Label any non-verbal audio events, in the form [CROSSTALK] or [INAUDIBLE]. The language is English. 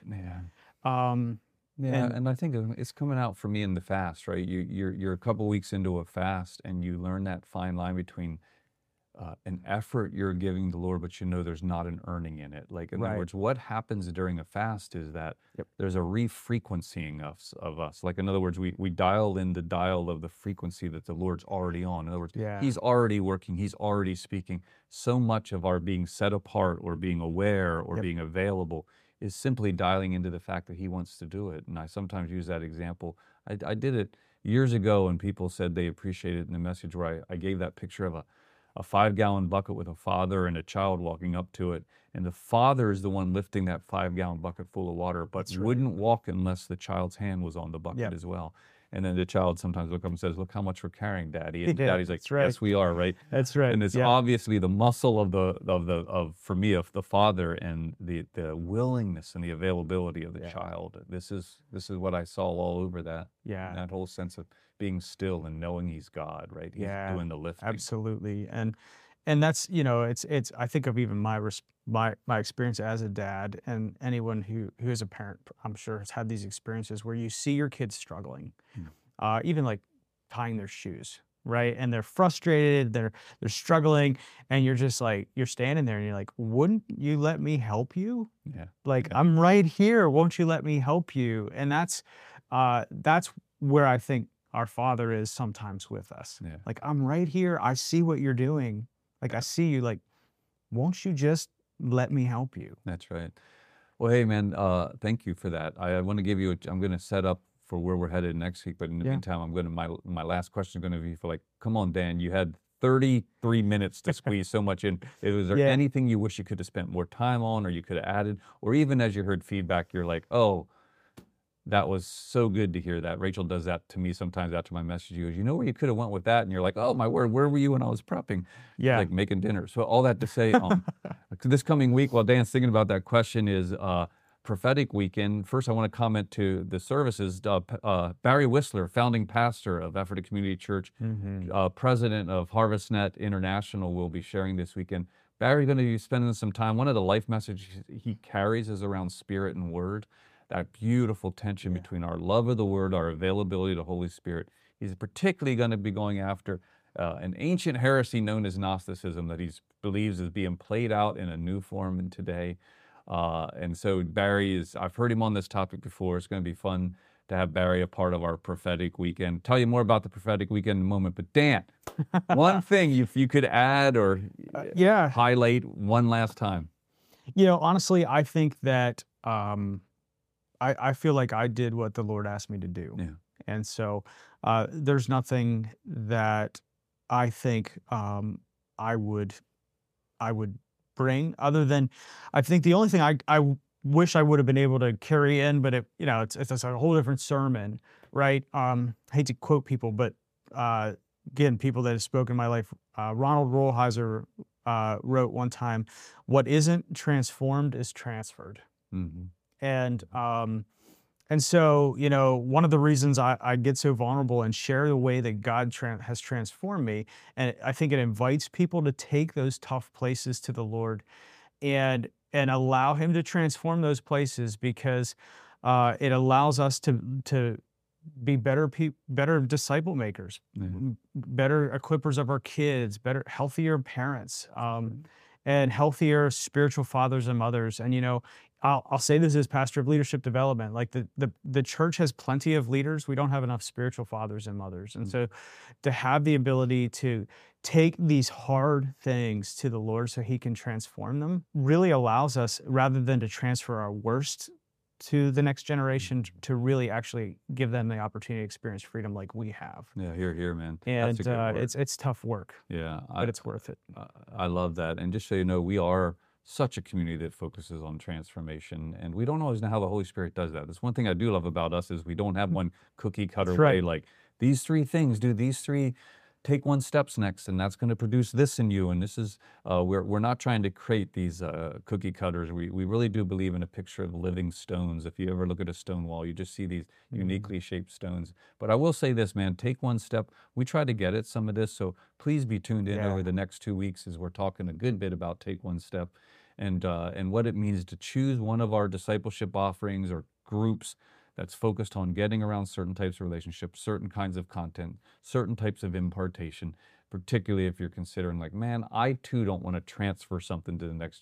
yeah. um yeah, and, and I think it's coming out for me in the fast, right? You, you're you're a couple of weeks into a fast, and you learn that fine line between uh, an effort you're giving the Lord, but you know there's not an earning in it. Like in right. other words, what happens during a fast is that yep. there's a refrequencing of of us. Like in other words, we we dial in the dial of the frequency that the Lord's already on. In other words, yeah. he's already working. He's already speaking. So much of our being set apart, or being aware, or yep. being available. Is simply dialing into the fact that he wants to do it, and I sometimes use that example. I, I did it years ago, and people said they appreciated it in the message where I, I gave that picture of a, a five-gallon bucket with a father and a child walking up to it, and the father is the one lifting that five-gallon bucket full of water, but wouldn't walk unless the child's hand was on the bucket yep. as well and then the child sometimes look up and says look how much we're carrying daddy and daddy's like right. yes we are right that's right and it's yeah. obviously the muscle of the of the of for me of the father and the the willingness and the availability of the yeah. child this is this is what i saw all over that yeah and that whole sense of being still and knowing he's god right he's yeah. doing the lifting absolutely and and that's, you know, it's, it's, I think of even my, my, my experience as a dad and anyone who, who is a parent, I'm sure has had these experiences where you see your kids struggling, yeah. uh, even like tying their shoes, right? And they're frustrated, they're, they're struggling. And you're just like, you're standing there and you're like, wouldn't you let me help you? Yeah. Like, yeah. I'm right here. Won't you let me help you? And that's, uh, that's where I think our father is sometimes with us. Yeah. Like, I'm right here. I see what you're doing like i see you like won't you just let me help you that's right well hey man uh thank you for that i, I want to give you a, i'm gonna set up for where we're headed next week but in the yeah. meantime i'm gonna my, my last question is gonna be for like come on dan you had 33 minutes to squeeze [LAUGHS] so much in is, is there yeah. anything you wish you could have spent more time on or you could have added or even as you heard feedback you're like oh that was so good to hear that. Rachel does that to me sometimes after my message. She goes, you know where you could have went with that? And you're like, oh, my word, where were you when I was prepping? Yeah. It's like making dinner. So all that to say, um, [LAUGHS] this coming week, while well, Dan's thinking about that question, is a Prophetic Weekend. First, I want to comment to the services. Uh, uh, Barry Whistler, founding pastor of at Community Church, mm-hmm. uh, president of HarvestNet International, will be sharing this weekend. Barry going to be spending some time. One of the life messages he carries is around spirit and word that beautiful tension yeah. between our love of the Word, our availability to the Holy Spirit. He's particularly going to be going after uh, an ancient heresy known as Gnosticism that he believes is being played out in a new form today. Uh, and so Barry is... I've heard him on this topic before. It's going to be fun to have Barry a part of our prophetic weekend. Tell you more about the prophetic weekend in a moment. But Dan, [LAUGHS] one thing if you could add or uh, yeah. highlight one last time. You know, honestly, I think that... Um I, I feel like I did what the Lord asked me to do. Yeah. And so uh, there's nothing that I think um, I would I would bring, other than I think the only thing I, I wish I would have been able to carry in, but it, you know, it's, it's, it's a whole different sermon, right? Um, I hate to quote people, but uh, again, people that have spoken in my life. Uh, Ronald Rollheiser, uh wrote one time what isn't transformed is transferred. Mm hmm. And um, and so you know, one of the reasons I, I get so vulnerable and share the way that God tran- has transformed me, and I think it invites people to take those tough places to the Lord, and and allow Him to transform those places because uh, it allows us to, to be better pe- better disciple makers, mm-hmm. better equippers of our kids, better healthier parents. Um, mm-hmm. And healthier spiritual fathers and mothers, and you know i 'll say this as pastor of leadership development like the the the church has plenty of leaders we don 't have enough spiritual fathers and mothers, and mm-hmm. so to have the ability to take these hard things to the Lord so He can transform them really allows us rather than to transfer our worst. To the next generation to really actually give them the opportunity to experience freedom like we have. Yeah, here, here, man. And uh, it's, it's tough work. Yeah. But I, it's worth it. I love that. And just so you know, we are such a community that focuses on transformation. And we don't always know how the Holy Spirit does that. That's one thing I do love about us is we don't have one cookie cutter [LAUGHS] right. way like these three things do these three. Take one step's next, and that's going to produce this in you. And this is, uh, we're, we're not trying to create these uh, cookie cutters. We, we really do believe in a picture of living stones. If you ever look at a stone wall, you just see these uniquely shaped stones. But I will say this, man take one step. We try to get at some of this. So please be tuned in yeah. over the next two weeks as we're talking a good bit about take one step and uh, and what it means to choose one of our discipleship offerings or groups that's focused on getting around certain types of relationships certain kinds of content certain types of impartation particularly if you're considering like man i too don't want to transfer something to the next